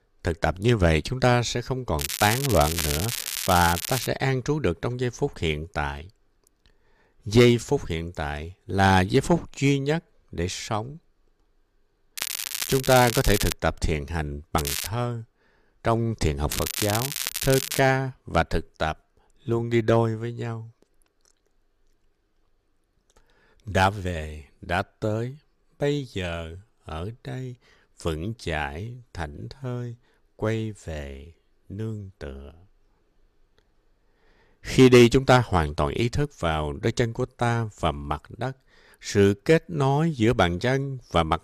thực tập như vậy, chúng ta sẽ không còn tán loạn nữa và ta sẽ an trú được trong giây phút hiện tại. Giây phút hiện tại là giây phút duy nhất để sống. Chúng ta có thể thực tập thiền hành bằng thơ. Trong thiền học Phật giáo, thơ ca và thực tập luôn đi đôi với nhau. Đã về, đã tới, bây giờ, ở đây, vững chãi thảnh thơi quay về nương tựa khi đi chúng ta hoàn toàn ý thức vào đôi chân của ta và mặt đất sự kết nối giữa bàn chân và mặt